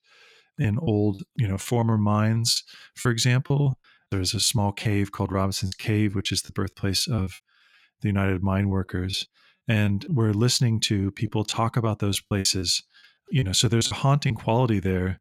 in old you know former mines for example there's a small cave called robinson's cave which is the birthplace of the united mine workers and we're listening to people talk about those places you know, so there's a haunting quality there,